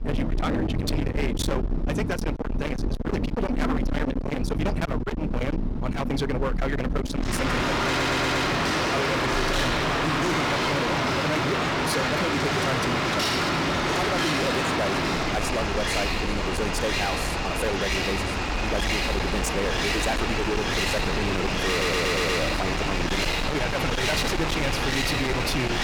as you retire and as you continue to age. So I think that's an important thing is, is really people don't have a retirement plan. So if you don't have a written plan on how things are going to work, how you're going to approach some of these things that affect your income, how they're going to affect your retirement, then you really don't have a plan at all. You have an idea. So definitely take the time to reach out to the office. All right. Talk about the events you guys do. I see on your website, Ipanema Brazilian Steakhouse, on a fairly regular basis. You guys are doing public events there. Is that for people who are looking for the second opinion or looking for a financial plan to begin with? Oh yeah, definitely. That's just a good chance for you to be able to